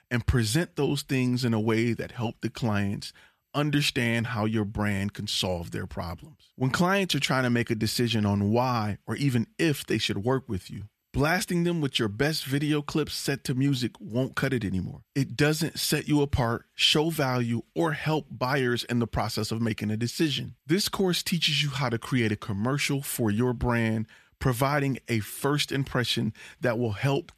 and present those things in a way that help the clients understand how your brand can solve their problems when clients are trying to make a decision on why or even if they should work with you Blasting them with your best video clips set to music won't cut it anymore. It doesn't set you apart, show value, or help buyers in the process of making a decision. This course teaches you how to create a commercial for your brand, providing a first impression that will help